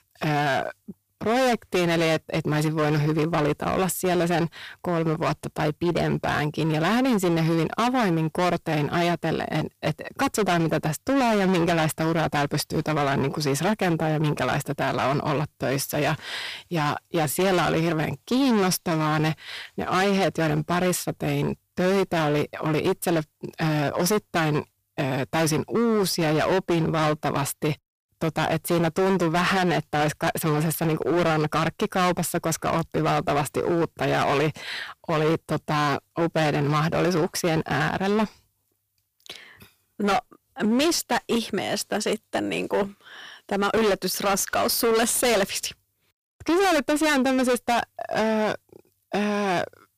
Öö, Projektiin, eli että et mä olisin voinut hyvin valita olla siellä sen kolme vuotta tai pidempäänkin ja lähdin sinne hyvin avoimin kortein ajatellen, että et, katsotaan mitä tästä tulee ja minkälaista uraa täällä pystyy tavallaan niin kuin siis rakentaa ja minkälaista täällä on olla töissä. Ja, ja, ja siellä oli hirveän kiinnostavaa ne, ne aiheet, joiden parissa tein töitä, oli, oli itselle ö, osittain ö, täysin uusia ja opin valtavasti. Tota, että siinä tuntui vähän, että olisi semmoisessa niin uran karkkikaupassa, koska oppi valtavasti uutta ja oli, oli tota, upeiden mahdollisuuksien äärellä. No mistä ihmeestä sitten niin kuin, tämä yllätysraskaus sulle selvisi? Kyse oli tosiaan tämmöisestä öö, öö